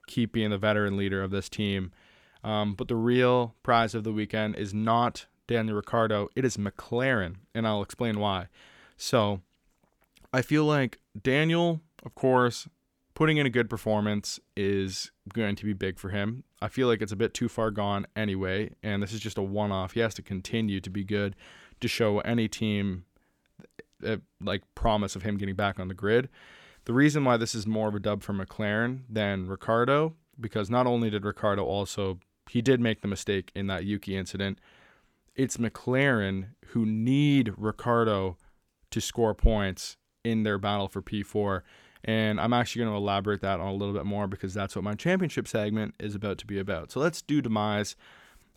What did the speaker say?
keep being the veteran leader of this team um, but the real prize of the weekend is not daniel ricciardo it is mclaren and i'll explain why so i feel like daniel of course putting in a good performance is going to be big for him i feel like it's a bit too far gone anyway and this is just a one-off he has to continue to be good to show any team a, like promise of him getting back on the grid the reason why this is more of a dub for mclaren than ricardo because not only did ricardo also he did make the mistake in that yuki incident it's mclaren who need ricardo to score points in their battle for p4 and i'm actually going to elaborate that on a little bit more because that's what my championship segment is about to be about so let's do demise